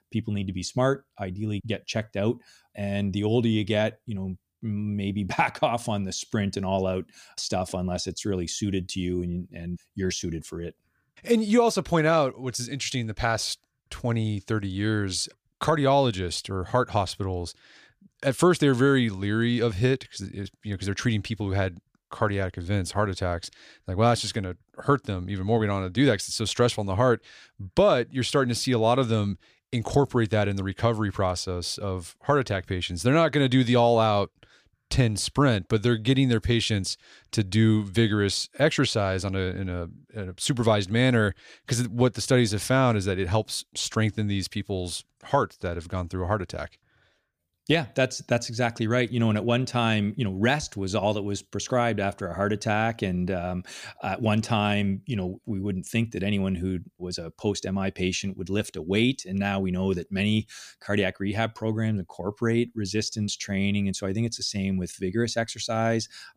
people need to be smart ideally get checked out and the older you get you know maybe back off on the sprint and all out stuff unless it's really suited to you and, and you're suited for it and you also point out what's is interesting in the past 20 30 years cardiologists or heart hospitals at first they are very leery of HIT because you know because they're treating people who had cardiac events heart attacks like well that's just going to hurt them even more we don't want to do that because it's so stressful on the heart but you're starting to see a lot of them incorporate that in the recovery process of heart attack patients they're not going to do the all-out 10 sprint but they're getting their patients to do vigorous exercise on a, in, a, in a supervised manner because what the studies have found is that it helps strengthen these people's hearts that have gone through a heart attack yeah that's that's exactly right you know and at one time you know rest was all that was prescribed after a heart attack and um, at one time you know we wouldn't think that anyone who was a post mi patient would lift a weight and now we know that many cardiac rehab programs incorporate resistance training and so i think it's the same with vigorous exercise